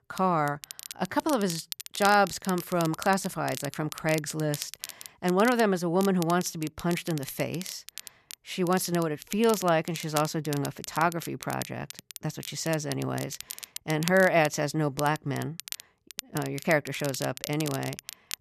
car a couple of his jobs come from classifieds like from craigslist and one of them is a woman who wants to be punched in the face she wants to know what it feels like and she's also doing a photography project that's what she says anyways and her ad says no black men. Uh, your character shows up anyway.